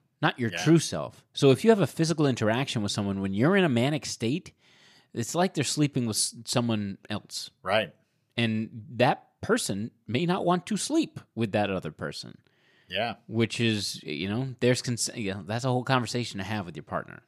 not your yeah. true self so if you have a physical interaction with someone when you're in a manic state it's like they're sleeping with someone else right and that person may not want to sleep with that other person. Yeah. Which is, you know, there's, cons- you know, that's a whole conversation to have with your partner.